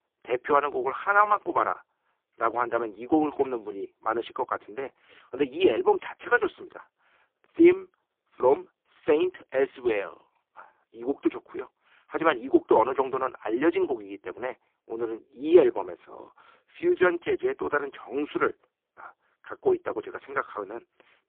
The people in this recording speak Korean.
대표하는 곡을 하나만 꼽아라 라고 한다면 이 곡을 꼽는 분이 많으실 것 같은데 근데 이 앨범 자체가 좋습니다. Theme from Saint Elsewhere 이 곡도 좋고요. 하지만 이 곡도 어느 정도는 알려진 곡이기 때문에 오늘은 이 앨범에서 퓨전 재즈의 또 다른 정수를 갖고 있다고 제가 생각하는